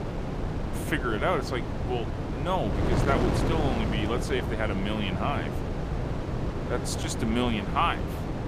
figure it out. It's like, well, no, because that would still only be, let's say, if they had a million hive, that's just a million hive.